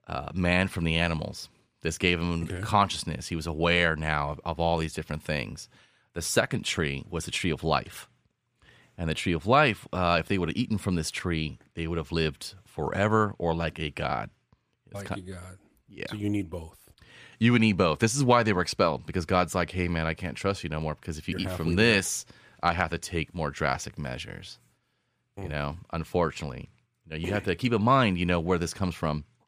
man from the animals. This gave him okay. consciousness. He was aware now of, of all these different things. The second tree was the tree of life. And the tree of life, uh, if they would have eaten from this tree, they would have lived forever or like a god. Like kind, a god. Yeah. So you need both you and E both this is why they were expelled because God's like hey man I can't trust you no more because if you You're eat from this I have to take more drastic measures mm. you know unfortunately you know you yeah. have to keep in mind you know where this comes from